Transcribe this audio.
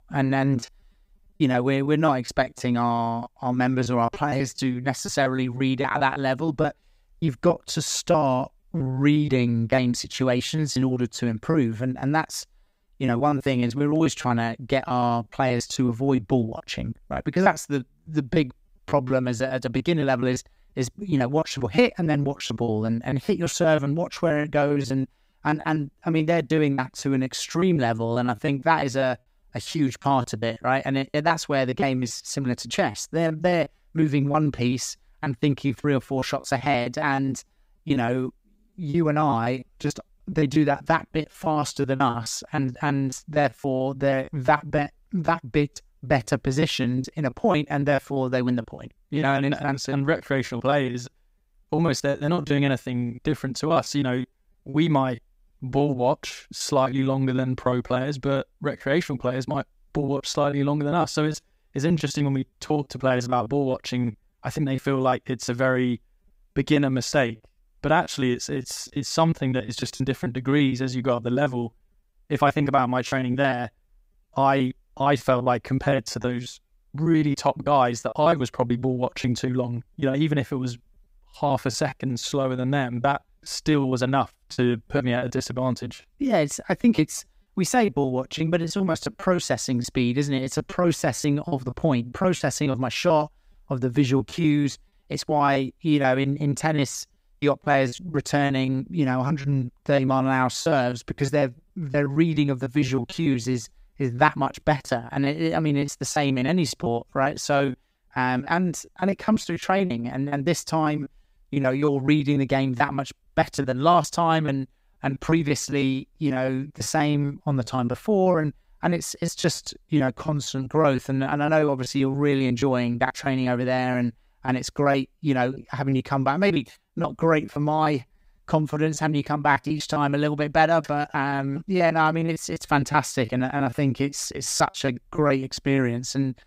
and and you know we're we're not expecting our, our members or our players to necessarily read at that level but you've got to start reading game situations in order to improve and and that's you know one thing is we're always trying to get our players to avoid ball watching right because that's the the big problem as at a beginner level is is you know watch the ball hit and then watch the ball and, and hit your serve and watch where it goes and, and and I mean they're doing that to an extreme level and I think that is a, a huge part of it right and it, it, that's where the game is similar to chess they're they're moving one piece and thinking three or four shots ahead and you know you and I just they do that that bit faster than us and and therefore they're that bit that bit. Better positioned in a point, and therefore they win the point. You know, and, and, and, and, and recreational players almost—they're they're not doing anything different to us. You know, we might ball watch slightly longer than pro players, but recreational players might ball watch slightly longer than us. So it's it's interesting when we talk to players about ball watching. I think they feel like it's a very beginner mistake, but actually, it's it's it's something that is just in different degrees as you go up the level. If I think about my training there, I. I felt like compared to those really top guys that I was probably ball watching too long. You know, even if it was half a second slower than them, that still was enough to put me at a disadvantage. Yeah, it's, I think it's we say ball watching, but it's almost a processing speed, isn't it? It's a processing of the point, processing of my shot, of the visual cues. It's why you know in in tennis you got players returning you know 130 mile an hour serves because their their reading of the visual cues is is that much better and it, i mean it's the same in any sport right so um, and and it comes through training and and this time you know you're reading the game that much better than last time and and previously you know the same on the time before and and it's it's just you know constant growth and and i know obviously you're really enjoying that training over there and and it's great you know having you come back maybe not great for my Confidence, having you come back each time a little bit better, but um yeah, no, I mean it's it's fantastic, and and I think it's it's such a great experience, and